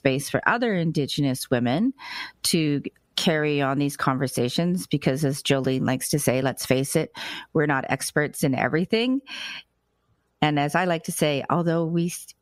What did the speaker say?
for other indigenous women to carry on these conversations because as jolene likes to say let's face it we're not experts in everything and as i like to say although we